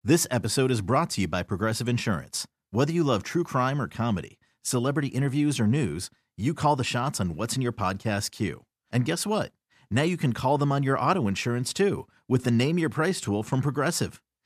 This episode is brought to you by Progressive Insurance. Whether you love true crime or comedy, celebrity interviews or news, you call the shots on what's in your podcast queue. And guess what? Now you can call them on your auto insurance too with the Name Your Price tool from Progressive.